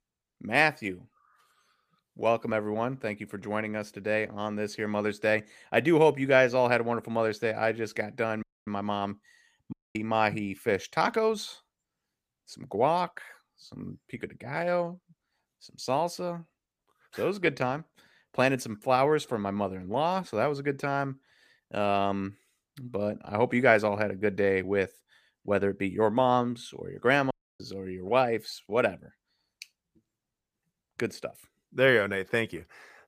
Matthew, welcome everyone. Thank you for joining us today on this here Mother's Day. I do hope you guys all had a wonderful Mother's Day. I just got done making my mom mahi mahi fish tacos, some guac, some pico de gallo, some salsa. So it was a good time. Planted some flowers for my mother in law. So that was a good time. Um, but I hope you guys all had a good day with whether it be your mom's or your grandma's or your wife's, whatever good stuff there you go Nate thank you